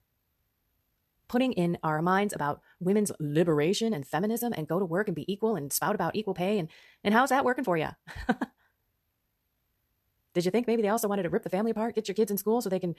putting in our minds about. Women's liberation and feminism, and go to work and be equal and spout about equal pay. And, and how's that working for you? Did you think maybe they also wanted to rip the family apart, get your kids in school so they can